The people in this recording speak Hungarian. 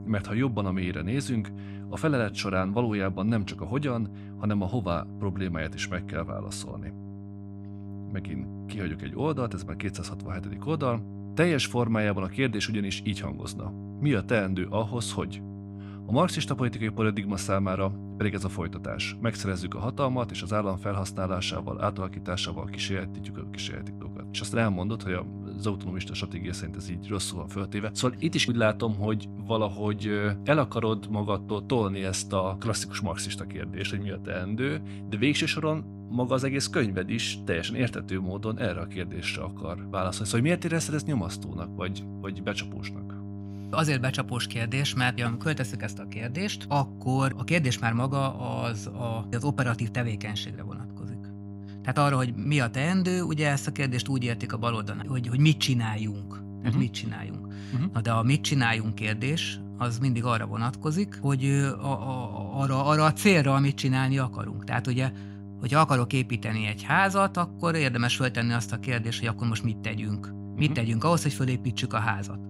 mert ha jobban a mélyre nézünk, a felelet során valójában nem csak a hogyan, hanem a hová problémáját is meg kell válaszolni. Megint kihagyok egy oldalt, ez már 267. oldal. Teljes formájában a kérdés ugyanis így hangozna. Mi a teendő ahhoz, hogy a marxista politikai paradigma számára pedig ez a folytatás. Megszerezzük a hatalmat, és az állam felhasználásával, átalakításával kísérletítjük a kísérletítókat. És azt elmondod, hogy az autonomista stratégia szerint ez így rosszul van föltéve. Szóval itt is úgy látom, hogy valahogy el akarod magadtól tolni ezt a klasszikus marxista kérdést, hogy mi a teendő, de végső soron maga az egész könyved is teljesen értető módon erre a kérdésre akar válaszolni. Szóval hogy miért érezted ezt nyomasztónak, vagy, vagy becsapósnak? Azért becsapós kérdés, mert ha költeszük ezt a kérdést, akkor a kérdés már maga az az operatív tevékenységre vonatkozik. Tehát arra, hogy mi a teendő, ugye ezt a kérdést úgy értik a balon, hogy hogy mit csináljunk. Tehát uh-huh. Mit mit uh-huh. Na De a mit csináljunk kérdés, az mindig arra vonatkozik, hogy a, a, a, arra, arra a célra, amit csinálni akarunk. Tehát ugye, hogy akarok építeni egy házat, akkor érdemes föltenni azt a kérdést, hogy akkor most mit tegyünk. Uh-huh. Mit tegyünk ahhoz, hogy fölépítsük a házat.